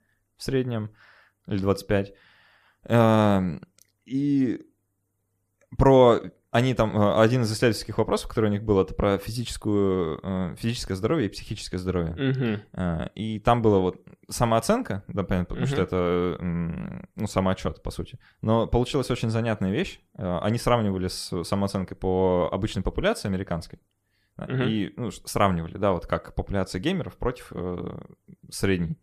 в среднем, или 25. А, и про... Они там, один из исследовательских вопросов, который у них был, это про физическую, физическое здоровье и психическое здоровье. Mm-hmm. И там была вот самооценка, да, потому mm-hmm. что это ну, самоотчет, по сути. Но получилась очень занятная вещь. Они сравнивали с самооценкой по обычной популяции американской. Mm-hmm. И ну, сравнивали, да, вот как популяция геймеров против э, средней.